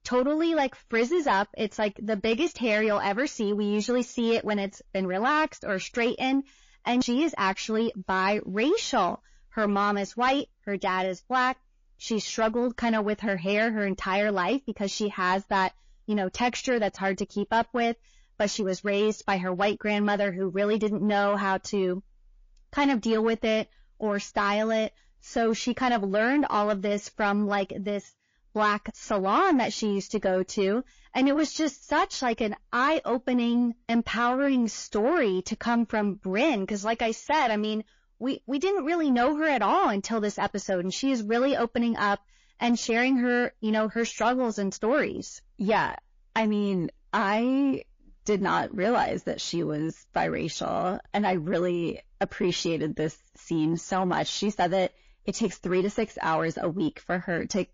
totally like frizzes up. It's like the biggest hair you'll ever see. We usually see it when it's been relaxed or straightened. And she is actually biracial. Her mom is white, her dad is black. She struggled kind of with her hair her entire life because she has that, you know, texture that's hard to keep up with. But she was raised by her white grandmother who really didn't know how to kind of deal with it or style it. So she kind of learned all of this from like this black salon that she used to go to. And it was just such like an eye-opening, empowering story to come from Bryn. Cause like I said, I mean, we we didn't really know her at all until this episode. And she is really opening up and sharing her, you know, her struggles and stories. Yeah. I mean, I did not realize that she was biracial. And I really appreciated this scene so much. She said that. It takes three to six hours a week for her to